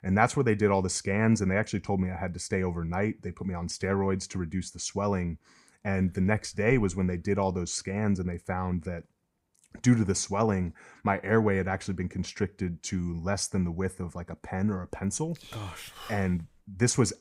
And that's where they did all the scans. And they actually told me I had to stay overnight. They put me on steroids to reduce the swelling. And the next day was when they did all those scans and they found that due to the swelling, my airway had actually been constricted to less than the width of like a pen or a pencil. Gosh. And this was